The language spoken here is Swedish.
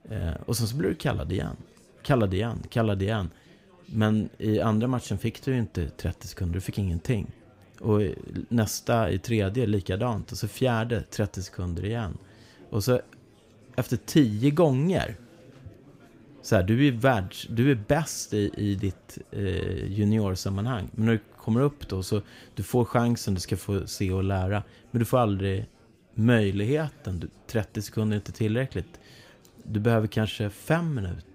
Uh, och sen så, så blev du kallad igen. Kallad igen, kallad igen. Men i andra matchen fick du inte 30 sekunder, du fick ingenting. Och i, nästa i tredje, likadant. Och så fjärde, 30 sekunder igen. Och så efter tio gånger. Så här, du, är världs, du är bäst i ditt juniorsammanhang. Du är bäst i ditt eh, juniorsammanhang. Men när du kommer upp då, så du får chansen, du ska få se och lära. Men du får aldrig möjligheten. 30 sekunder inte tillräckligt. Du behöver kanske fem minuter, sex